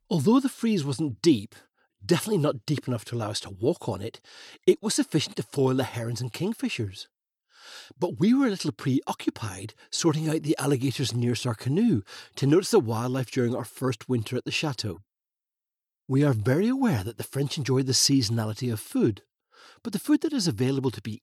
although the freeze wasn't deep definitely not deep enough to allow us to walk on it it was sufficient to foil the herons and kingfishers but we were a little preoccupied sorting out the alligators nearest our canoe to notice the wildlife during our first winter at the chateau. We are very aware that the French enjoy the seasonality of food, but the food that is available to be